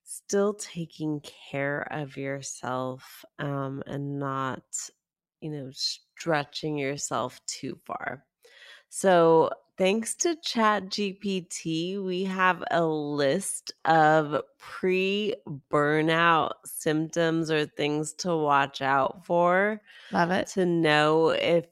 still taking care of yourself um, and not. You know, stretching yourself too far. So, thanks to Chat GPT, we have a list of pre burnout symptoms or things to watch out for Love it. to know if